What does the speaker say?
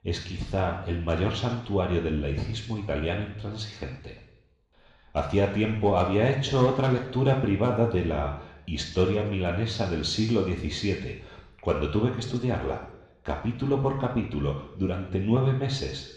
es quizá el mayor santuario del laicismo italiano intransigente. Hacía tiempo había hecho otra lectura privada de la historia milanesa del siglo XVII, cuando tuve que estudiarla capítulo por capítulo durante nueve meses